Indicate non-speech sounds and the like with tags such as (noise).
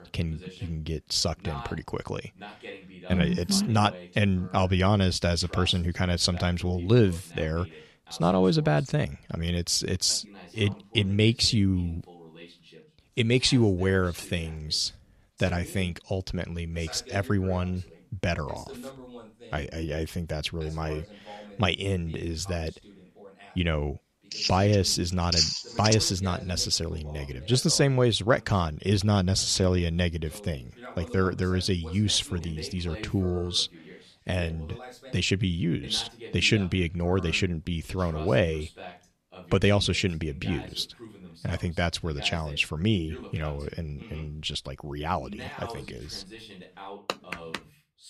can you can get sucked in pretty quickly. And it's not. And I'll be honest, as a person who kind of sometimes will live there, it's not always a bad thing. I mean, it's it's it it makes you it makes you aware of things that I think ultimately makes everyone better off. I, I, I think that's really my my end is that, you know, bias is not a bias is not necessarily negative, just the same way as retcon is not necessarily a negative thing like there there is a use for these these are tools, and they should be used, they shouldn't be ignored, they shouldn't be thrown away, but they also shouldn't be abused and I think that's where the challenge for me you know and and just like reality I think is (laughs)